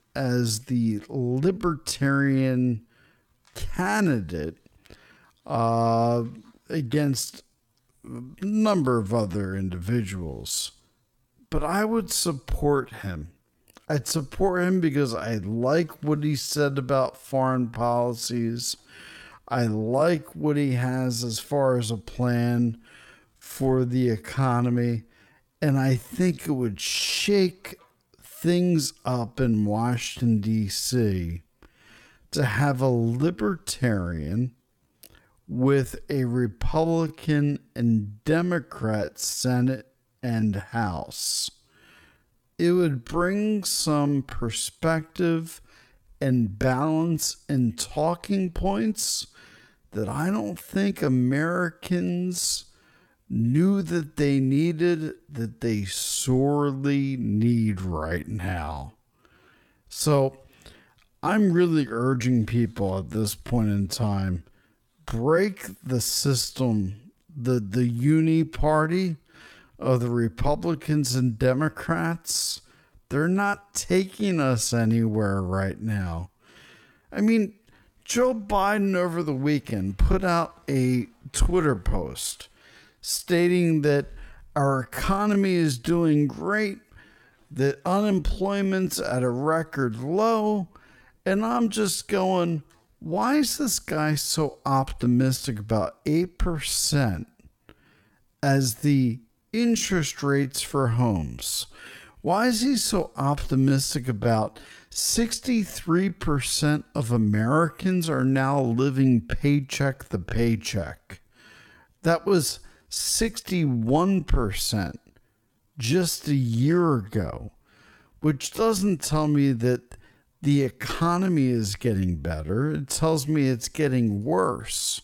as the libertarian candidate uh, against a number of other individuals. But I would support him. I'd support him because I like what he said about foreign policies. I like what he has as far as a plan for the economy. And I think it would shake things up in Washington, D.C. to have a libertarian with a Republican and Democrat Senate and House. It would bring some perspective and balance and talking points that I don't think Americans knew that they needed, that they sorely need right now. So, i'm really urging people at this point in time break the system, the, the uni party, of the republicans and democrats. they're not taking us anywhere right now. i mean, joe biden over the weekend put out a twitter post stating that our economy is doing great, that unemployment's at a record low, and i'm just going, why is this guy so optimistic about 8% as the interest rates for homes? why is he so optimistic about 63% of americans are now living paycheck to paycheck? That was 61% just a year ago, which doesn't tell me that the economy is getting better. It tells me it's getting worse.